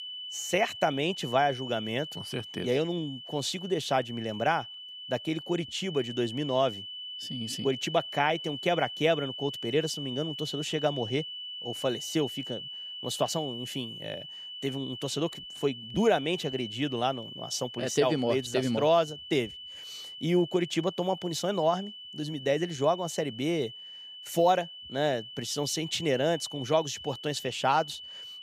certamente vai a julgamento. Com certeza. E aí eu não consigo deixar de me lembrar. Daquele Curitiba de 2009. Sim, sim. Curitiba cai, tem um quebra-quebra no Couto Pereira, se não me engano, um torcedor chega a morrer, ou faleceu, ou fica Uma situação, enfim. É... Teve um torcedor que foi duramente agredido lá numa ação policial, é, teve morte, meio desastrosa, teve, teve. teve. E o Curitiba tomou uma punição enorme. Em 2010, eles jogam a Série B fora, né? precisam ser itinerantes, com jogos de portões fechados.